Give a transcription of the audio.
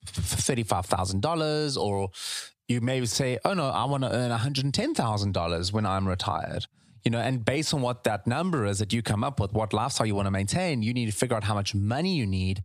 $35000 or you may say oh no i want to earn $110000 when i'm retired you know, and based on what that number is that you come up with, what lifestyle you want to maintain, you need to figure out how much money you need